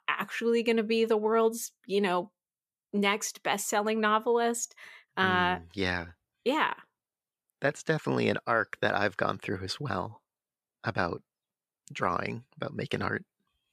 actually going to be the world's you know next best-selling novelist. Uh, mm, yeah, yeah, that's definitely an arc that I've gone through as well. About drawing, about making art,